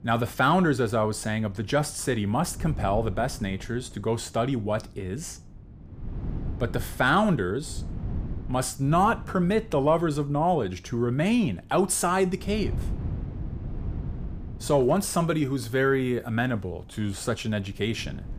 now, the founders, as I was saying, of the just city must compel the best natures to go study what is, but the founders must not permit the lovers of knowledge to remain outside the cave. So, once somebody who's very amenable to such an education